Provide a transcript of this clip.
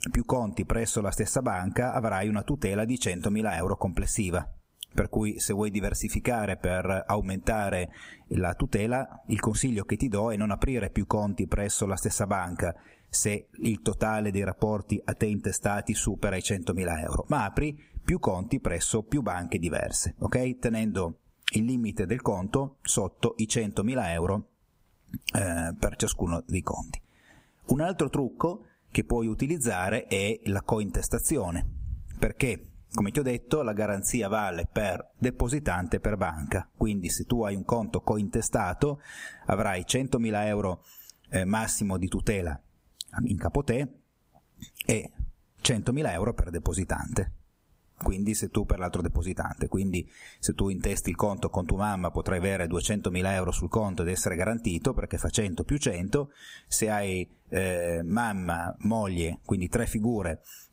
più conti presso la stessa banca avrai una tutela di 100.000 euro complessiva. Per cui se vuoi diversificare per aumentare la tutela, il consiglio che ti do è non aprire più conti presso la stessa banca. Se il totale dei rapporti a te intestati supera i 100.000 euro, ma apri più conti presso più banche diverse, okay? tenendo il limite del conto sotto i 100.000 euro eh, per ciascuno dei conti. Un altro trucco che puoi utilizzare è la cointestazione, perché come ti ho detto la garanzia vale per depositante per banca, quindi se tu hai un conto cointestato avrai 100.000 euro eh, massimo di tutela in capo tè, e 100.000 euro per depositante, quindi se tu per l'altro depositante, quindi se tu intesti il conto con tua mamma potrai avere 200.000 euro sul conto ed essere garantito perché fa 100 più 100, se hai eh, mamma, moglie, quindi tre figure